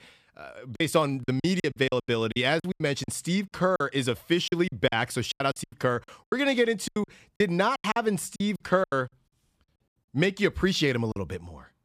based on the media availability. As we mentioned, Steve Kerr is officially back. So shout out, Steve Kerr. We're going to get into did not having Steve Kerr make you appreciate him a little bit more?